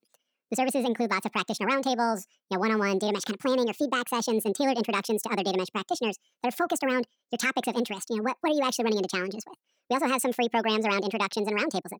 The services include lots of practitioner roundtables, you know, one on one data mesh kind of planning or feedback sessions and tailored introductions to other data mesh practitioners that are focused around. Your topics of interest, you know, what, what are you actually running into challenges with? We also have some free programs around introductions and roundtables that